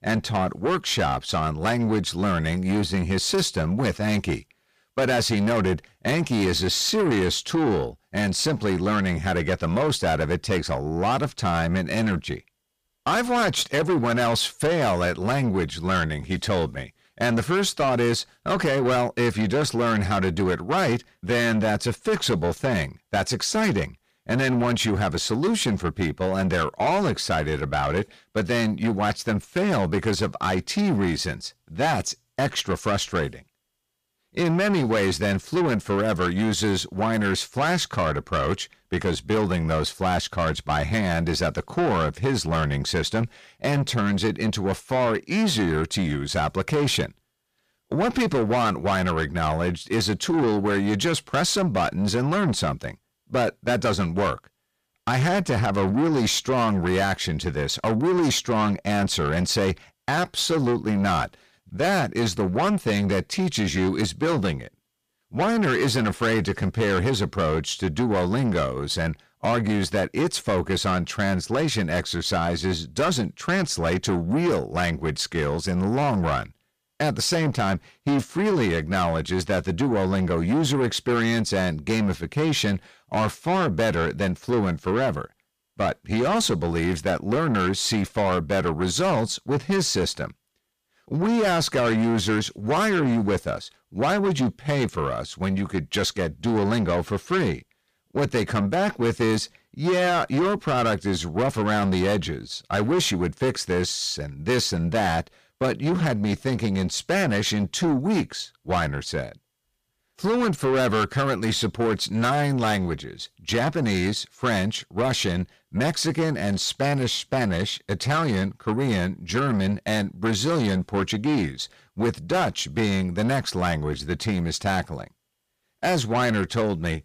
and taught workshops on language learning using his system with Anki. But as he noted, Anki is a serious tool, and simply learning how to get the most out of it takes a lot of time and energy. I've watched everyone else fail at language learning, he told me. And the first thought is, okay, well, if you just learn how to do it right, then that's a fixable thing. That's exciting. And then once you have a solution for people and they're all excited about it, but then you watch them fail because of IT reasons, that's extra frustrating. In many ways, then, Fluent Forever uses Weiner's flashcard approach because building those flashcards by hand is at the core of his learning system and turns it into a far easier to use application. What people want, Weiner acknowledged, is a tool where you just press some buttons and learn something, but that doesn't work. I had to have a really strong reaction to this, a really strong answer, and say, absolutely not. That is the one thing that teaches you is building it. Weiner isn't afraid to compare his approach to Duolingo's and argues that its focus on translation exercises doesn't translate to real language skills in the long run. At the same time, he freely acknowledges that the Duolingo user experience and gamification are far better than Fluent Forever, but he also believes that learners see far better results with his system. We ask our users, why are you with us? Why would you pay for us when you could just get Duolingo for free? What they come back with is, yeah, your product is rough around the edges. I wish you would fix this and this and that, but you had me thinking in Spanish in two weeks, Weiner said. Fluent Forever currently supports nine languages Japanese, French, Russian, Mexican and Spanish Spanish, Italian, Korean, German, and Brazilian Portuguese, with Dutch being the next language the team is tackling. As Weiner told me,